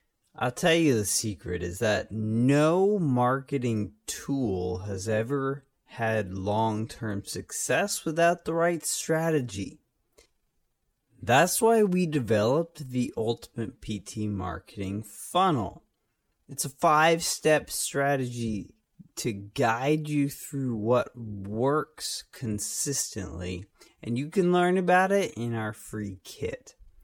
tell you the secret is that no marketing tool has ever had long term success without the right strategy. That's why we developed the Ultimate PT Marketing Funnel. It's a five step strategy to guide you through what works consistently, and you can learn about it in our free kit.